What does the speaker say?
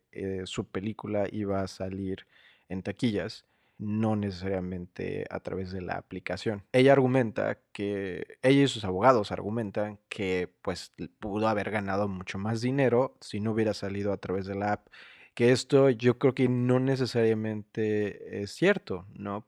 eh, su película iba a salir en taquillas, no necesariamente a través de la aplicación. Ella argumenta que ella y sus abogados argumentan que pues pudo haber ganado mucho más dinero si no hubiera salido a través de la app. Que esto yo creo que no necesariamente es cierto, ¿no?